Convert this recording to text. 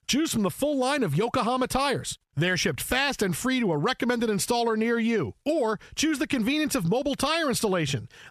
Choose from the full line of Yokohama tires. They're shipped fast and free to a recommended installer near you, or choose the convenience of mobile tire installation.